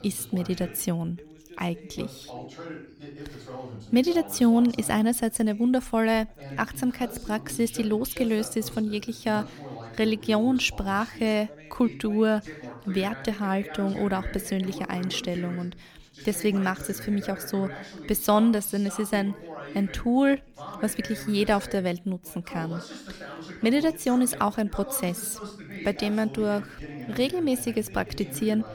ist Meditation eigentlich? Meditation ist einerseits eine wundervolle Achtsamkeitspraxis, die losgelöst ist von jeglicher Religion, Sprache, Kultur, Wertehaltung oder auch persönlicher Einstellung und deswegen macht es für mich auch so, Besonders, denn es ist ein, ein Tool, was wirklich jeder auf der Welt nutzen kann. Meditation ist auch ein Prozess, bei dem man durch regelmäßiges Praktizieren